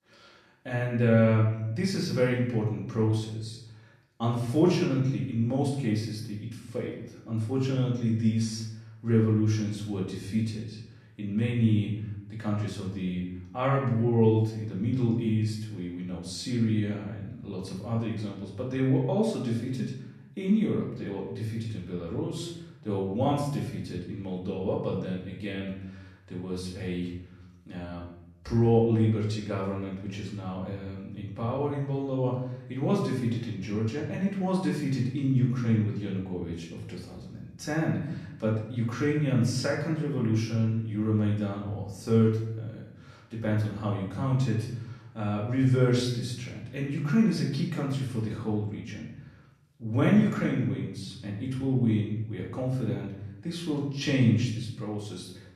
and uh, this is a very important process unfortunately in most cases it failed unfortunately these revolutions were defeated in many the countries of the Arab world, in the Middle East, we, we know Syria and lots of other examples, but they were also defeated in Europe. They were defeated in Belarus, they were once defeated in Moldova, but then again there was a uh, Pro Liberty government, which is now um, in power in Moldova. It was defeated in Georgia and it was defeated in Ukraine with Yanukovych of 2010. But Ukrainian Second Revolution, Euromaidan or Third, uh, depends on how you count it, uh, reversed this trend. And Ukraine is a key country for the whole region. When Ukraine wins, and it will win, we are confident this will change this process.